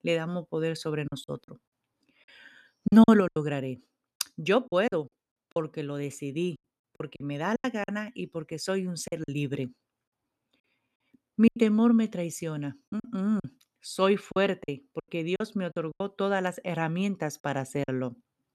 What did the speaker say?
le damos poder sobre nosotros. No lo lograré. Yo puedo porque lo decidí porque me da la gana y porque soy un ser libre. Mi temor me traiciona. Mm-mm. Soy fuerte porque Dios me otorgó todas las herramientas para hacerlo.